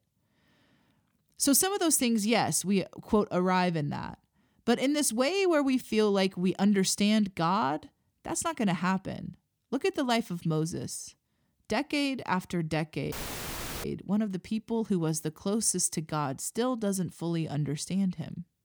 So, some of those things, yes, we quote, arrive in that. But in this way where we feel like we understand God, that's not going to happen. Look at the life of Moses. Decade after decade, one of the people who was the closest to God still doesn't fully understand him.